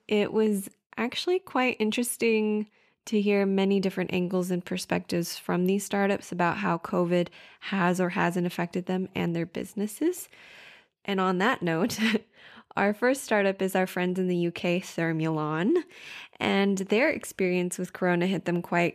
it was actually quite interesting to hear many different angles and perspectives from these startups about how COVID has or hasn't affected them and their businesses. And on that note, our first startup is our friends in the UK, Thermulon, and their experience with Corona hit them